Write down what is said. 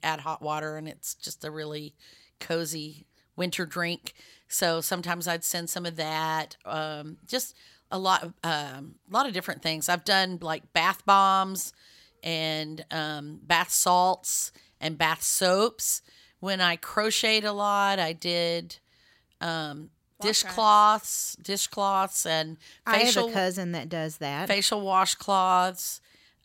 add hot water, and it's just a really cozy winter drink. So sometimes I'd send some of that, um, just. A lot, of, um, a lot of different things. I've done like bath bombs and um, bath salts and bath soaps. When I crocheted a lot, I did um, dishcloths, dishcloths, and facial, I have a cousin that does that. Facial washcloths,